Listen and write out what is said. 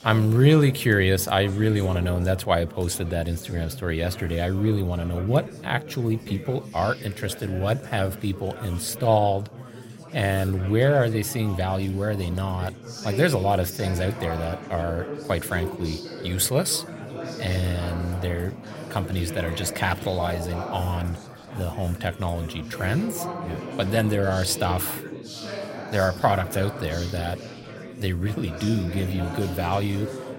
i'm really curious i really want to know and that's why i posted that instagram story yesterday i really want to know what actually people are interested what have people installed and where are they seeing value where are they not like there's a lot of things out there that are quite frankly useless and they're companies that are just capitalizing on the home technology trends yeah, but then there are stuff, there are products out there that they really do give you good value,